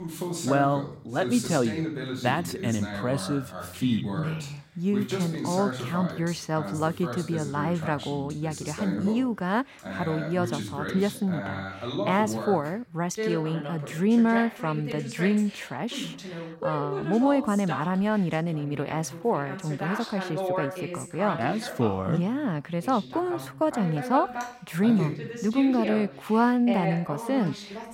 well, let me tell you. That's an impressive feat. 네, you can all count yourself lucky to be alive 이야기를 한 이유가 바로 이어져서 들렸습니다. As for rescuing a dreamer from the dream trash... 어 모모에 관해 말하면이라는 의미로 as for 정도 해석하실 수가 있을 거고요. as for yeah 그래서 꿈 수거장에서 dreamer 누군가를 구한다는 것은